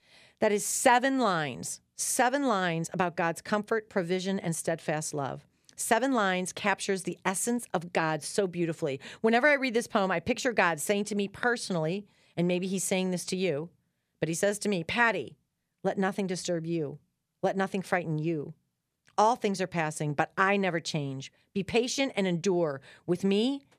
That is seven lines, seven lines about God's comfort, provision, and steadfast love. Seven lines captures the essence of God so beautifully. Whenever I read this poem, I picture God saying to me personally, and maybe he's saying this to you, but he says to me, Patty, let nothing disturb you, let nothing frighten you. All things are passing, but I never change. Be patient and endure. With me,